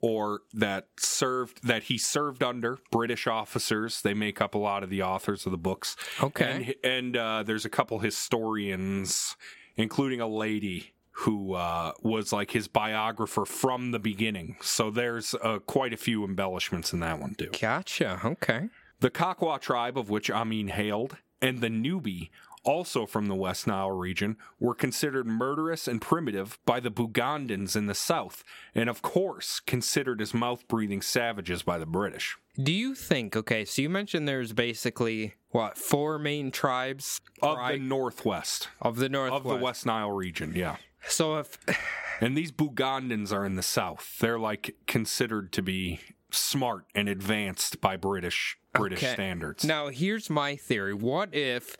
or that served, that he served under, British officers. They make up a lot of the authors of the books. Okay. And, and uh, there's a couple historians, including a lady who uh, was like his biographer from the beginning. So there's uh, quite a few embellishments in that one, too. Gotcha. Okay. The Kakwa tribe, of which Amin hailed, and the newbie. Also from the West Nile region were considered murderous and primitive by the Bugandans in the south, and of course considered as mouth breathing savages by the British. Do you think, okay, so you mentioned there's basically what four main tribes of I, the Northwest. Of the Northwest. Of the West Nile region, yeah. So if And these Bugandans are in the South. They're like considered to be smart and advanced by British okay. British standards. Now here's my theory. What if